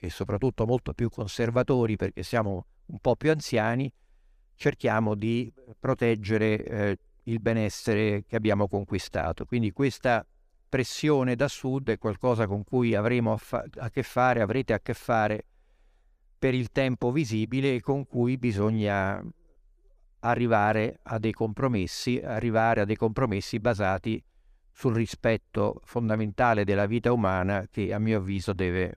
e soprattutto molto più conservatori perché siamo un po' più anziani, cerchiamo di proteggere eh, il benessere che abbiamo conquistato. Quindi questa pressione da sud è qualcosa con cui avremo a, fa- a che fare, avrete a che fare per il tempo visibile con cui bisogna arrivare a dei compromessi, arrivare a dei compromessi basati sul rispetto fondamentale della vita umana che, a mio avviso, deve